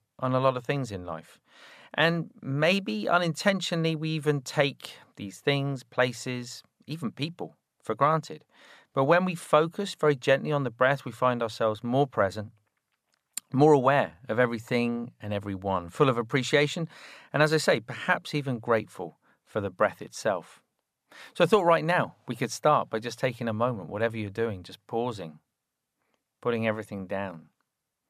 on a lot of things in life. And maybe unintentionally, we even take these things, places, even people for granted. But when we focus very gently on the breath, we find ourselves more present, more aware of everything and everyone, full of appreciation. And as I say, perhaps even grateful for the breath itself. So I thought right now we could start by just taking a moment, whatever you're doing, just pausing, putting everything down.